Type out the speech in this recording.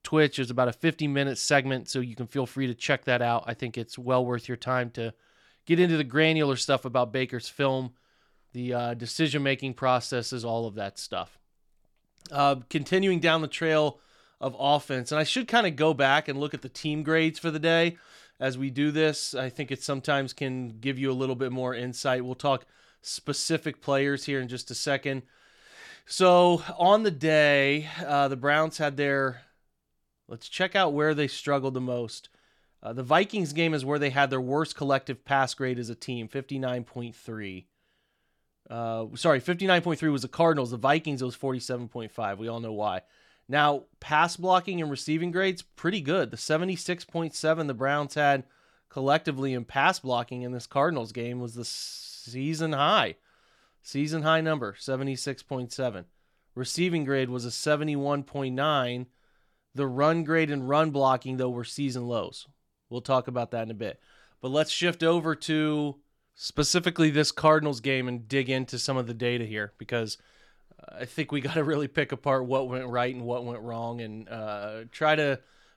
twitch it was about a 50 minute segment so you can feel free to check that out i think it's well worth your time to get into the granular stuff about baker's film the uh, decision making processes all of that stuff uh, continuing down the trail of offense and i should kind of go back and look at the team grades for the day as we do this i think it sometimes can give you a little bit more insight we'll talk specific players here in just a second so on the day uh, the browns had their let's check out where they struggled the most uh, the vikings game is where they had their worst collective pass grade as a team 59.3 uh, sorry 59.3 was the cardinals the vikings it was 47.5 we all know why now pass blocking and receiving grades pretty good the 76.7 the browns had collectively in pass blocking in this cardinals game was the season high Season high number, 76.7. Receiving grade was a 71.9. The run grade and run blocking, though, were season lows. We'll talk about that in a bit. But let's shift over to specifically this Cardinals game and dig into some of the data here because I think we got to really pick apart what went right and what went wrong and uh, try to